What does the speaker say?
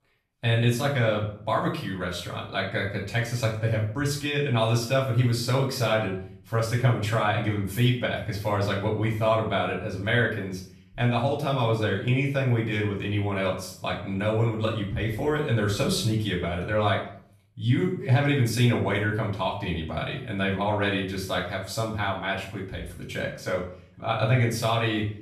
and it's like a barbecue restaurant like, like a texas like they have brisket and all this stuff and he was so excited for us to come and try it and give him feedback as far as like what we thought about it as americans and the whole time i was there anything we did with anyone else like no one would let you pay for it and they're so sneaky about it they're like you haven't even seen a waiter come talk to anybody and they've already just like have somehow magically paid for the check so i think in saudi